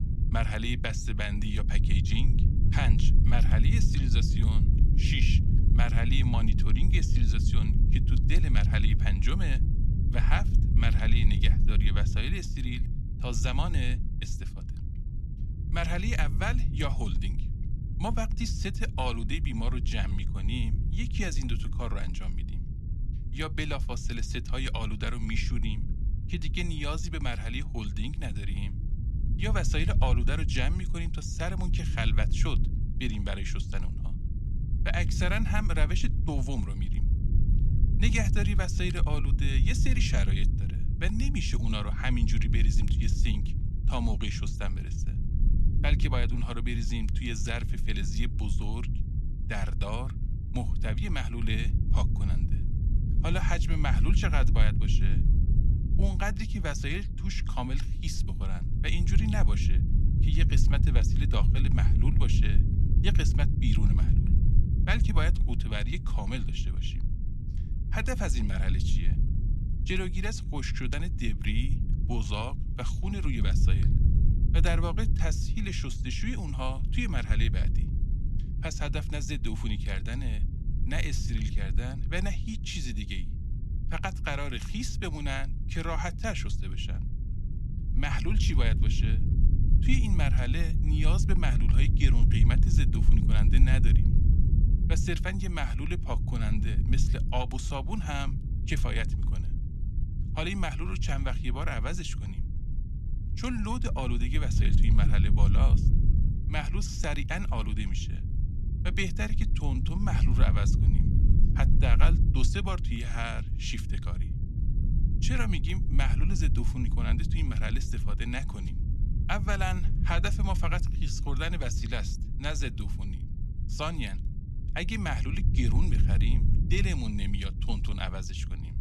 مرحله بندی یا پکیجینگ پنج مرحله استریلیزاسیون شش مرحله مانیتورینگ استریلیزاسیون که تو دل مرحله پنجمه و هفت مرحله نگهداری وسایل استریل تا زمان استفاده مرحله اول یا هولدینگ ما وقتی ست آلوده بیمار رو جمع می کنیم یکی از این دوتا کار رو انجام میدیم یا بلافاصله ست های آلوده رو میشوریم که دیگه نیازی به مرحله هولدینگ نداریم یا وسایل آلوده رو جمع می کنیم تا سرمون که خلوت شد بریم برای شستن اونها و اکثرا هم روش دوم رو میریم نگهداری وسایل آلوده یه سری شرایط داره و نمیشه اونا رو همینجوری بریزیم توی سینک تا موقع شستن برسه. بلکه باید اونها رو بریزیم توی ظرف فلزی بزرگ دردار محتوی محلول پاک کننده حالا حجم محلول چقدر باید باشه اونقدری که وسایل توش کامل خیس بخورند و اینجوری نباشه که یه قسمت وسیله داخل محلول باشه یه قسمت بیرون محلول بلکه باید قوطوری کامل داشته باشیم هدف از این مرحله چیه جلوگیری از خشک شدن دبری بزاق و خون روی وسایل و در واقع تسهیل شستشوی اونها توی مرحله بعدی. پس هدف نه ضد عفونی کردن، نه استریل کردن و نه هیچ چیز دیگه ای. فقط قرار خیس بمونن که راحت تر شسته بشن. محلول چی باید باشه؟ توی این مرحله نیاز به محلول های گرون قیمت ضد کننده نداریم و صرفا یه محلول پاک کننده مثل آب و صابون هم کفایت میکنه. حالا این محلول رو چند وقت یه بار عوضش کنیم. چون لود آلودگی وسایل توی این مرحله بالاست محلول سریعاً آلوده میشه و بهتره که تونتون تون محلول رو عوض کنیم حداقل دو سه بار توی هر شیفت کاری چرا میگیم محلول ضد عفونی کننده توی این مرحله استفاده نکنیم اولا هدف ما فقط خیس خوردن وسیله است نه ضد عفونی اگه محلول گرون بخریم دلمون نمیاد تونتون تون عوضش کنیم